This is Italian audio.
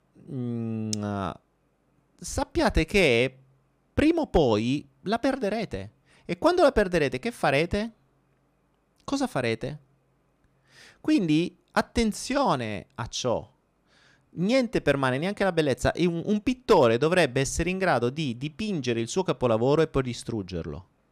sappiate che prima o poi la perderete e quando la perderete, che farete? Cosa farete? Quindi attenzione a ciò: niente permane neanche la bellezza. E un, un pittore dovrebbe essere in grado di dipingere il suo capolavoro e poi distruggerlo.